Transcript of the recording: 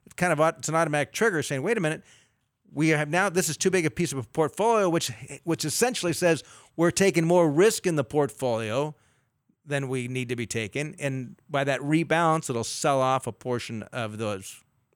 It's kind of, it's an automatic trigger saying, wait a minute, we have now, this is too big a piece of a portfolio, which which essentially says we're taking more risk in the portfolio than we need to be taking. And by that rebalance, it'll sell off a portion of those